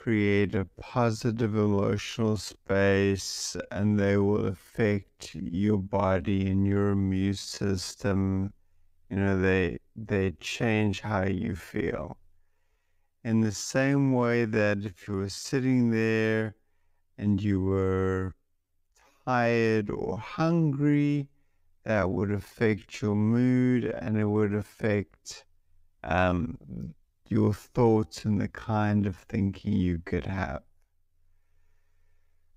a positive emotional space, and they will affect your body and your immune system. You know, they they change how you feel. In the same way that if you were sitting there and you were tired or hungry, that would affect your mood and it would affect um, your thoughts and the kind of thinking you could have.